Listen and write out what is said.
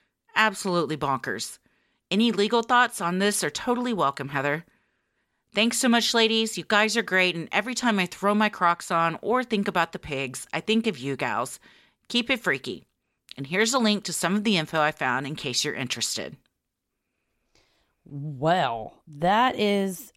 Absolutely bonkers. Any legal thoughts on this are totally welcome, Heather. Thanks so much, ladies. You guys are great, and every time I throw my crocs on or think about the pigs, I think of you gals. Keep it freaky and here's a link to some of the info i found in case you're interested well that is